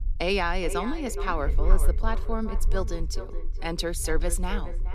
AI is only as powerful as the platform it's built into. Enter ServiceNow.